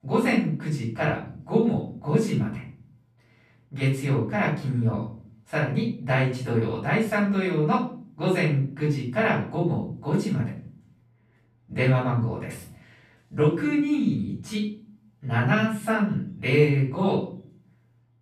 午前9時から午後5時まで月曜から金曜さらに第1土曜第3土曜の午前9時から午後5時まで電話番号です621-7305 621-7305六二一七三零五